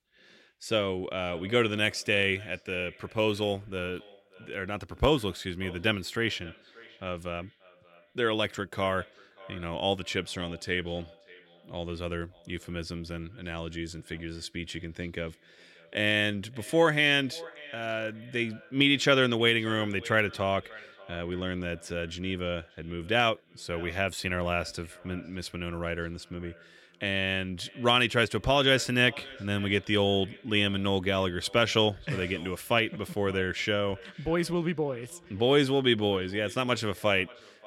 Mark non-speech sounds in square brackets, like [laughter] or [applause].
so uh, we go to the next day at the proposal the or not the proposal excuse me the demonstration of uh, their electric car you know all the chips are on the table all those other euphemisms and analogies and figures of speech you can think of and beforehand uh, they meet each other in the waiting room they try to talk uh, we learned that uh, Geneva had moved out. So we have seen our last of M- Miss Winona Ryder in this movie. And Ronnie tries to apologize to Nick. And then we get the old Liam and Noel Gallagher special where they [laughs] get into a fight before their show. Boys will be boys. Boys will be boys. Yeah, it's not much of a fight.